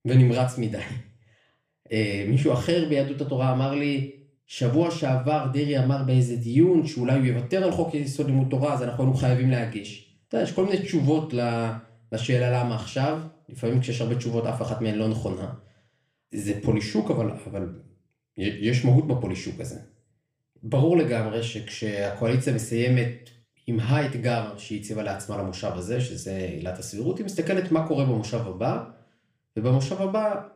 ונמרץ מדי. מישהו אחר ביהדות התורה אמר לי, שבוע שעבר דרעי אמר באיזה דיון שאולי הוא יוותר על חוק יסוד לימוד תורה, אז אנחנו היינו חייבים להגיש. אתה יודע, יש כל מיני תשובות לשאלה למה עכשיו. לפעמים כשיש הרבה תשובות, אף אחת מהן לא נכונה. זה פולישוק, אבל יש מהות בפולישוק הזה. ברור לגמרי שכשהקואליציה מסיימת עם האתגר שהיא הציבה לעצמה למושב הזה, שזה עילת הסבירות, היא מסתכלת מה קורה במושב הבא, ובמושב הבא